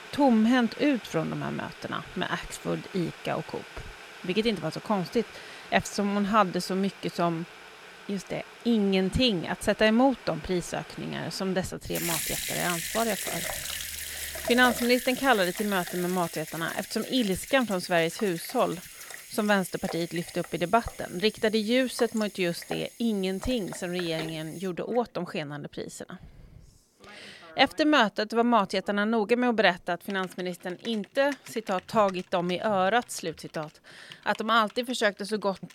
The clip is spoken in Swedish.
tomhänt ut från de här mötena med Axford, Ica och Coop. Vilket inte var så konstigt eftersom hon hade så mycket som just det, ingenting att sätta emot de prisökningar som dessa tre matjättar är ansvariga för. Finansministern kallade till möte med matjättarna eftersom ilskan från Sveriges hushåll som Vänsterpartiet lyfte upp i debatten riktade ljuset mot just det ingenting som regeringen gjorde åt de skenande priserna. Efter mötet var matjättarna noga med att berätta att finansministern inte citat, ”tagit dem i örat”, slutcitat, att de alltid försökte så gott